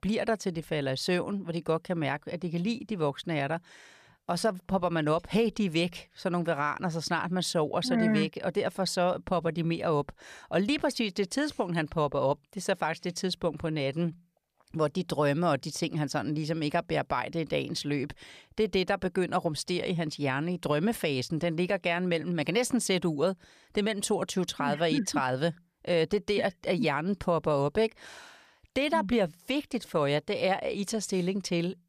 bliver der til, de falder i søvn, hvor de godt kan mærke, at de kan lide, at de voksne er der. Og så popper man op, hey, de er væk, så er nogle veraner, så snart man sover, så er de væk, og derfor så popper de mere op. Og lige præcis det tidspunkt, han popper op, det er så faktisk det tidspunkt på natten, hvor de drømmer, og de ting, han sådan ligesom ikke har bearbejdet i dagens løb, det er det, der begynder at rumstere i hans hjerne i drømmefasen. Den ligger gerne mellem, man kan næsten sætte uret, det er mellem 22.30 og 30. Det er der, at hjernen popper op, ikke? Det, der bliver vigtigt for jer, det er, at I tager stilling til,